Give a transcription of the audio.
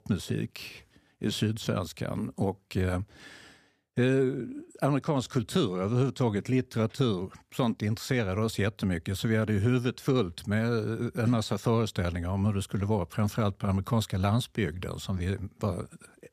i Sydsvenskan. Och Amerikansk kultur överhuvudtaget, litteratur, sånt intresserade oss jättemycket. Så vi hade huvudet fullt med en massa föreställningar om hur det skulle vara, framförallt på amerikanska landsbygden som vi var